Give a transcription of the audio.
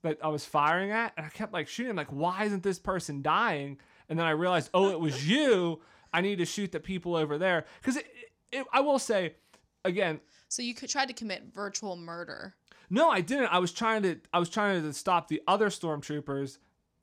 that I was firing at, and I kept like shooting, I'm like, why isn't this person dying? And then I realized, oh, it was you. I need to shoot the people over there because. It, it, it, I will say, again. So you tried to commit virtual murder. No, I didn't. I was trying to. I was trying to stop the other stormtroopers.